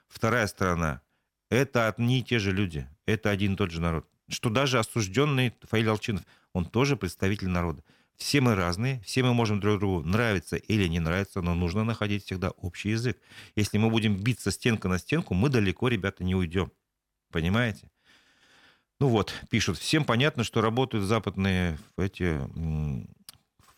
вторая сторона, это одни и те же люди, это один и тот же народ. Что даже осужденный Фаиль Алчинов, он тоже представитель народа. Все мы разные, все мы можем друг другу нравиться или не нравиться, но нужно находить всегда общий язык. Если мы будем биться стенка на стенку, мы далеко, ребята, не уйдем. Понимаете? Ну вот, пишут. Всем понятно, что работают западные эти